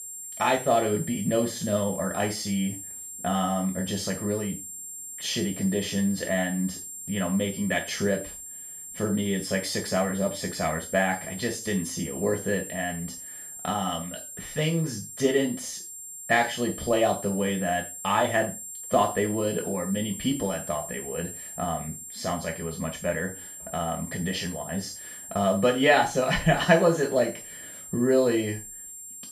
I thought it would be no snow or icy, um, or just like really shitty conditions and you know making that trip for me it's like 6 hours up 6 hours back i just didn't see it worth it and um things didn't actually play out the way that i had thought they would or many people had thought they would um sounds like it was much better um condition wise uh but yeah so i wasn't like really